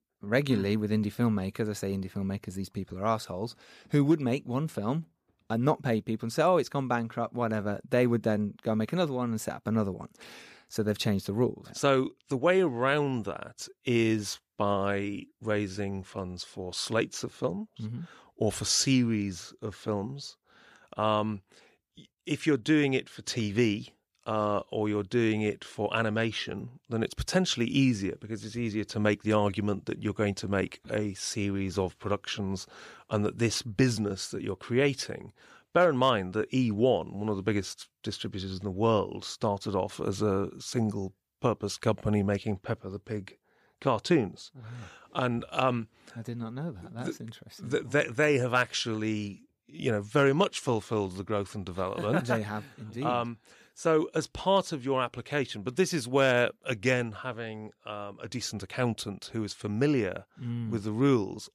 regularly with indie filmmakers i say indie filmmakers these people are assholes who would make one film and not pay people and say oh it's gone bankrupt whatever they would then go make another one and set up another one so, they've changed the rules. So, the way around that is by raising funds for slates of films mm-hmm. or for series of films. Um, if you're doing it for TV uh, or you're doing it for animation, then it's potentially easier because it's easier to make the argument that you're going to make a series of productions and that this business that you're creating bear in mind that e1, one of the biggest distributors in the world, started off as a single-purpose company making pepper the pig cartoons. Uh-huh. and um, i did not know that. that's the, interesting. The, they, they have actually you know, very much fulfilled the growth and development. they have indeed. Um, so as part of your application, but this is where, again, having um, a decent accountant who is familiar mm. with the rules